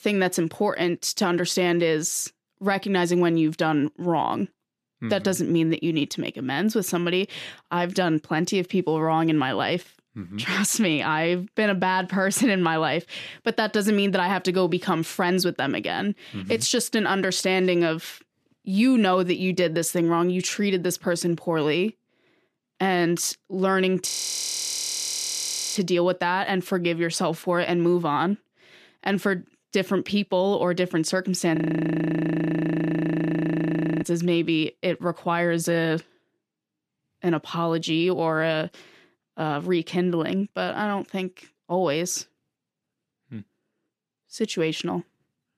thing that's important to understand is recognizing when you've done wrong. Mm-hmm. That doesn't mean that you need to make amends with somebody. I've done plenty of people wrong in my life. Mm-hmm. Trust me, I've been a bad person in my life, but that doesn't mean that I have to go become friends with them again. Mm-hmm. It's just an understanding of you know that you did this thing wrong, you treated this person poorly, and learning to deal with that and forgive yourself for it and move on. And for different people or different circumstances, maybe it requires a an apology or a, a rekindling. But I don't think always situational